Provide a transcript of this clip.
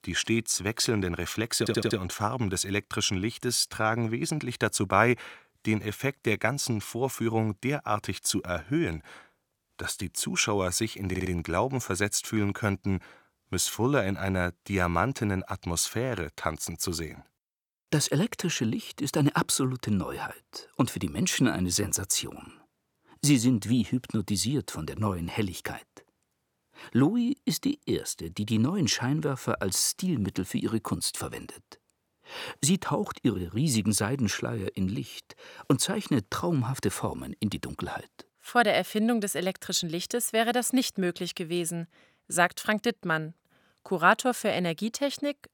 Die stets wechselnden Reflexe und Farben des elektrischen Lichtes tragen wesentlich dazu bei, den Effekt der ganzen Vorführung derartig zu erhöhen, dass die Zuschauer sich in den Glauben versetzt fühlen könnten, Miss Fuller in einer diamantenen Atmosphäre tanzen zu sehen. Das elektrische Licht ist eine absolute Neuheit und für die Menschen eine Sensation. Sie sind wie hypnotisiert von der neuen Helligkeit. Louis ist die Erste, die die neuen Scheinwerfer als Stilmittel für ihre Kunst verwendet. Sie taucht ihre riesigen Seidenschleier in Licht und zeichnet traumhafte Formen in die Dunkelheit. Vor der Erfindung des elektrischen Lichtes wäre das nicht möglich gewesen, sagt Frank Dittmann, Kurator für Energietechnik,